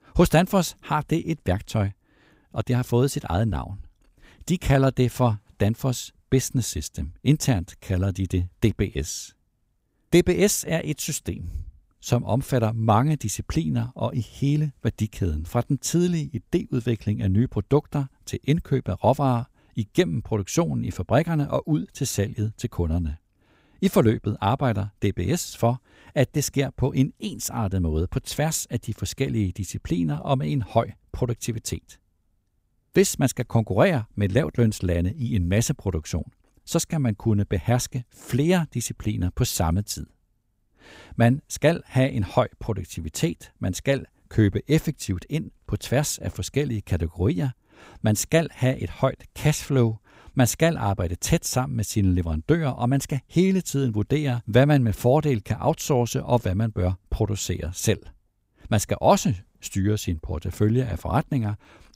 Hos Danfoss har det et værktøj, og det har fået sit eget navn. De kalder det for Danfoss Business System. Internt kalder de det DBS. DBS er et system, som omfatter mange discipliner og i hele værdikæden, fra den tidlige idéudvikling af nye produkter til indkøb af råvarer igennem produktionen i fabrikkerne og ud til salget til kunderne. I forløbet arbejder DBS for, at det sker på en ensartet måde på tværs af de forskellige discipliner og med en høj produktivitet. Hvis man skal konkurrere med lavt i en masseproduktion, så skal man kunne beherske flere discipliner på samme tid. Man skal have en høj produktivitet, man skal købe effektivt ind på tværs af forskellige kategorier, man skal have et højt cashflow, man skal arbejde tæt sammen med sine leverandører, og man skal hele tiden vurdere, hvad man med fordel kan outsource og hvad man bør producere selv. Man skal også styrer sin portefølje af forretninger